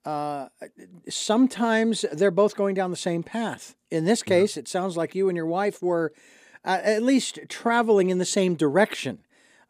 Uh, sometimes they're both going down the same path. In this case, yeah. it sounds like you and your wife were, uh, at least, traveling in the same direction